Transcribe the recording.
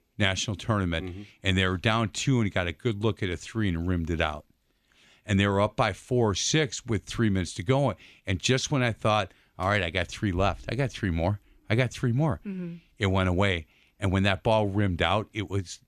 National Tournament. Mm-hmm. And they were down two, and got a good look at a three and rimmed it out. And they were up by four or six with three minutes to go. And just when I thought, all right, I got three left. I got three more. I got three more. Mm-hmm. It went away. And when that ball rimmed out, it was,